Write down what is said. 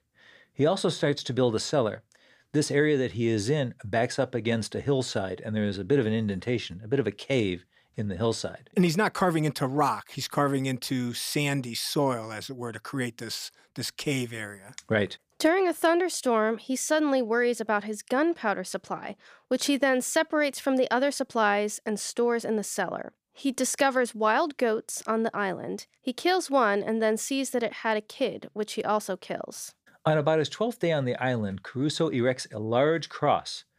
He also starts to build a cellar. This area that he is in backs up against a hillside and there is a bit of an indentation, a bit of a cave. In the hillside. And he's not carving into rock, he's carving into sandy soil, as it were, to create this this cave area. Right. During a thunderstorm, he suddenly worries about his gunpowder supply, which he then separates from the other supplies and stores in the cellar. He discovers wild goats on the island. He kills one and then sees that it had a kid, which he also kills. On about his twelfth day on the island, Caruso erects a large cross